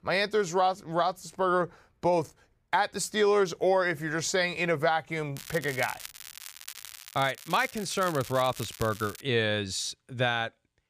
my answer is Ro- Roethlisberger, both at the Steelers or if you're just saying in a vacuum, pick a guy. All right. My concern with Roethlisberger is that